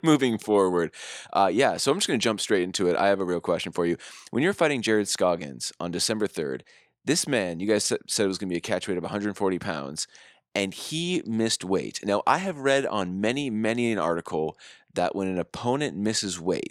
moving forward. Uh, yeah, so I'm just going to jump straight into it. I have a real question for you. When you're fighting Jared Scoggins on December 3rd, this man, you guys said it was going to be a catch weight of 140 pounds, and he missed weight. Now, I have read on many, many an article that when an opponent misses